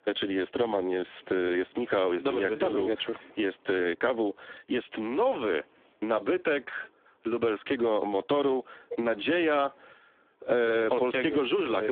czyli jest Roman, jest, jest Michał, jest Kawu, jest Kawu, jest nowy nabytek lubelskiego motoru Nadzieja. Polskiego, Polskiego żużla,